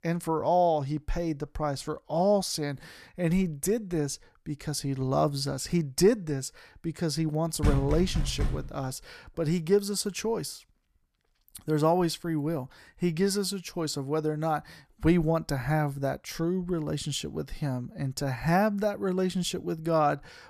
and for all, He paid the price for all sin. And He did this because He loves us. He did this because He wants a relationship with us. But He gives us a choice. There's always free will. He gives us a choice of whether or not we want to have that true relationship with Him. And to have that relationship with God,